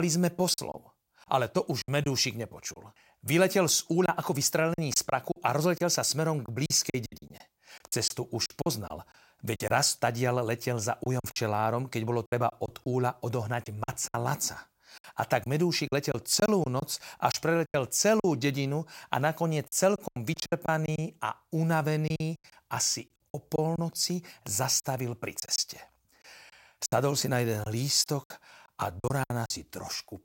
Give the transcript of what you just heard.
sme poslov. Ale to už Medúšik nepočul. Vyletel z úľa ako vystrelený z praku a rozletel sa smerom k blízkej dedine. Cestu už poznal, veď raz tadial letel za újom včelárom, keď bolo treba od úla odohnať maca laca. A tak medúšik letel celú noc, až preletel celú dedinu a nakoniec celkom vyčerpaný a unavený asi o polnoci zastavil pri ceste. Sadol si na jeden lístok a do rána si trošku